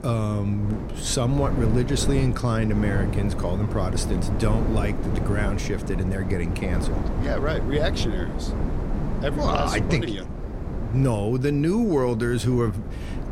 um, somewhat religiously inclined Americans call them Protestants don't like that the ground shifted, and they're getting cancelled, yeah, right, reactionaries everyone well, I of think, one of you. no, the new worlders who have.